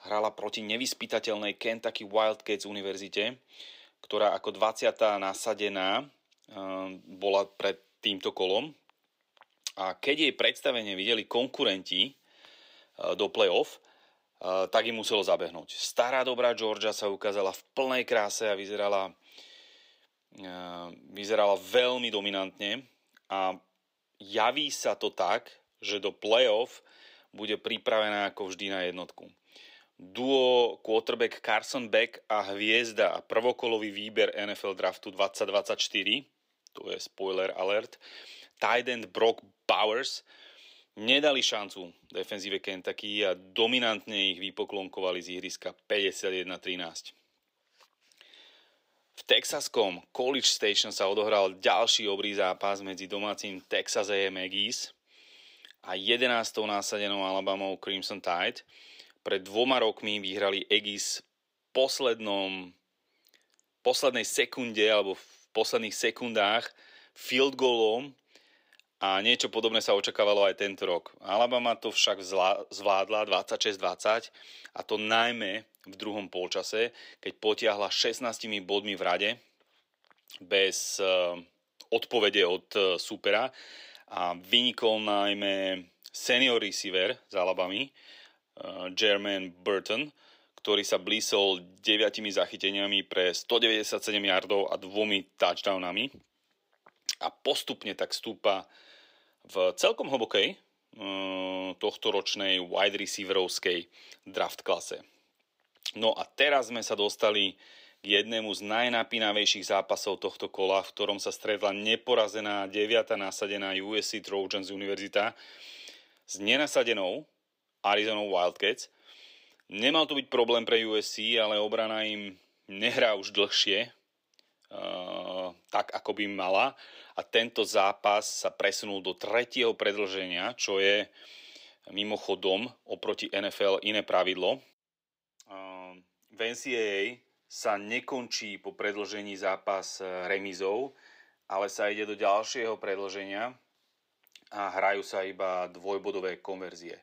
hrala proti nevyspytateľnej Kentucky Wildcats univerzite, ktorá ako 20. nasadená uh, bola pred týmto kolom. A keď jej predstavenie videli konkurenti uh, do playoff, off uh, tak jim muselo zabehnúť. Stará dobrá Georgia sa ukázala v plnej kráse a vyzerala, uh, vyzerala veľmi dominantne. A javí sa to tak, že do playoff bude pripravená ako vždy na jednotku duo quarterback Carson Beck a hvězda a prvokolový výber NFL draftu 2024, to je spoiler alert, Tide and Brock Bowers nedali šancu defenzíve Kentucky a dominantně ich vypoklonkovali z ihriska 51-13. V Texaskom College Station se odohral další obrý zápas mezi domácím Texas A.M. Maggies a 11. násadenou Alabamou Crimson Tide, pred dvoma rokmi vyhrali Aegis poslednom v poslednej sekunde alebo v posledných sekundách field goalom a něco podobné sa očakávalo aj tento rok. Alabama to však zvládla 26:20 a to najmä v druhom polčase, keď potiahla 16 bodmi v rade bez odpovede od supera a vynikol najmä senior receiver s Alabami, uh, Jermaine Burton, ktorý sa blísol 9 zachyteniami pre 197 yardov a dvomi touchdownami a postupně tak stúpa v celkom hokej uh, tohto ročnej wide receiverovskej draft klase. No a teraz sme sa dostali k jednému z nejnápínavějších zápasov tohto kola, v ktorom sa stredla neporazená 9. nasadená USC Trojans Univerzita s nenasadenou Arizona Wildcats. Nemal to být problém pre USC, ale obrana jim nehrá už dlhšie, tak ako by mala. A tento zápas sa presunul do tretieho predlženia, čo je mimochodom oproti NFL iné pravidlo. V NCAA sa nekončí po predlžení zápas remízou, ale sa ide do ďalšieho predlženia a hrajú sa iba dvojbodové konverzie.